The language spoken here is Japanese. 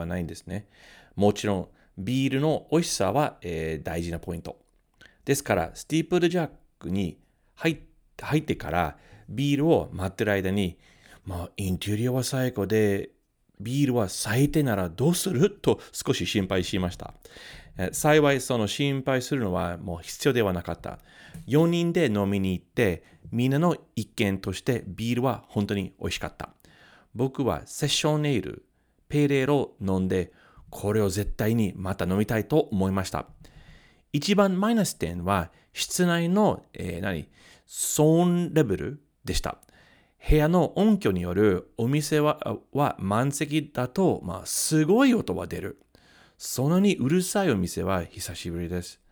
ないんですね。もちろん、ビールの美味しさは、えー、大事なポイント。ですから、スティープルジャックに入ってからビールを待ってる間に、インテリアは最高でビールは最低ならどうすると少し心配しました。幸いその心配するのはもう必要ではなかった。4人で飲みに行ってみんなの意見としてビールは本当に美味しかった。僕はセッションネイル、ペレールを飲んでこれを絶対にまた飲みたいと思いました。一番マイナス点は室内の、えー、何ソーンレベルでした。部屋の音響によるお店は,は満席だとまあすごい音は出る。そんなにうるさいお店は久しぶりです